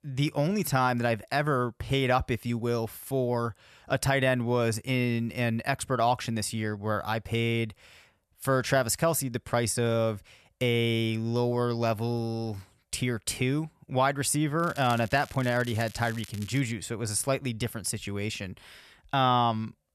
the only time that I've ever paid up, if you will, for a tight end was in an expert auction this year where I paid for Travis Kelsey the price of a lower level tier two wide receiver. And at that point, I already had Tyreek and Juju. So it was a slightly different situation. Um,